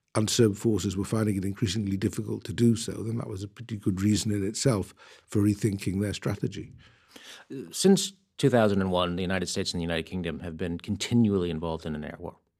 and Serb forces were finding it increasingly difficult to do so, then that was a pretty good reason in itself for rethinking their strategy. Since. Two thousand and one, the United States and the United Kingdom have been continually involved in an air war